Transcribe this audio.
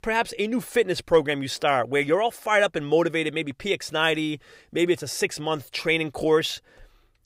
perhaps a new fitness program you start where you're all fired up and motivated maybe px90 maybe it's a six month training course